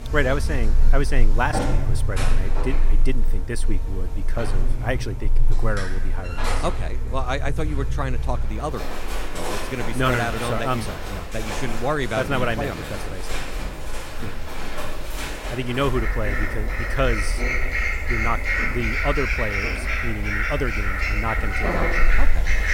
right, I was saying, I was saying last week was spread out, and I didn't, I didn't think this week would because of. I actually think Aguero will be higher on than Sane. Okay, well, I, I thought you were trying to talk the other way. Of it's going to be spread no, no, no. out, and I am sorry, no, that you shouldn't worry about. That's it not what I meant. If that's scene. what I said, no, no, no. I think you know who to play because, because you are not the other players. Meaning, in the other games, are not going to take ownership away. Okay,